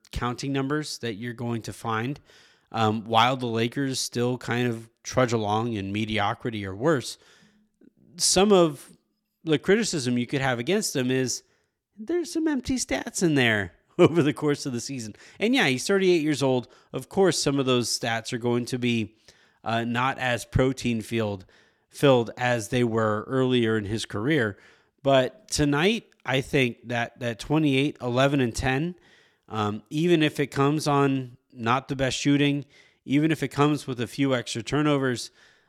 counting numbers that you're going to find um, while the Lakers still kind of trudge along in mediocrity or worse, some of the criticism you could have against him is there's some empty stats in there over the course of the season. And yeah, he's 38 years old. Of course, some of those stats are going to be uh, not as protein filled filled as they were earlier in his career but tonight I think that that 28 11 and 10 um, even if it comes on not the best shooting even if it comes with a few extra turnovers